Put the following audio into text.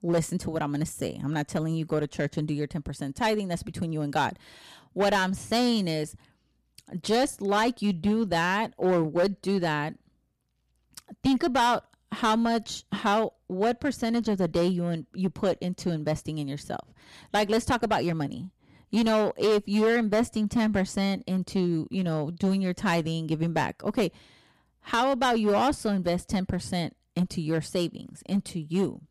Listen to what I'm going to say. I'm not telling you go to church and do your 10% tithing. That's between you and God. What I'm saying is just like you do that or would do that, think about how much how what percentage of the day you in, you put into investing in yourself like let's talk about your money you know if you're investing 10% into you know doing your tithing giving back okay how about you also invest 10% into your savings into you